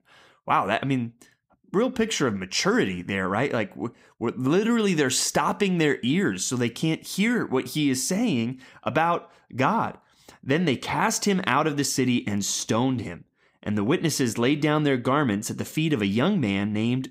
Wow. That, I mean, real picture of maturity there, right? Like we're, we're literally they're stopping their ears so they can't hear what he is saying about God. Then they cast him out of the city and stoned him. And the witnesses laid down their garments at the feet of a young man named